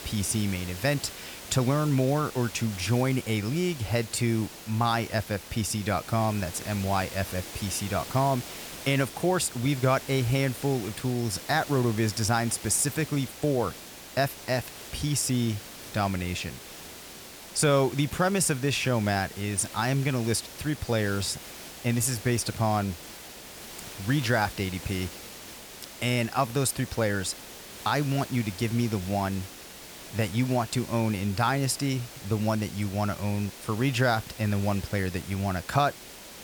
main event. To learn more or to join a league, head to myffpc.com. That's myffpc.com. And of course, we've got a handful of tools at RotoViz designed specifically for. FFPC domination. So, the premise of this show, Matt, is I am going to list three players, and this is based upon redraft ADP. And of those three players, I want you to give me the one that you want to own in Dynasty, the one that you want to own for redraft, and the one player that you want to cut.